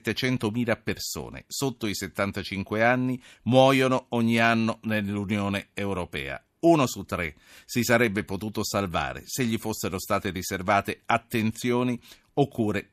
persone sotto i 75 anni muoiono ogni anno nell'Unione Europea. Uno su tre si sarebbe potuto salvare se gli fossero state riservate attenzioni, Occure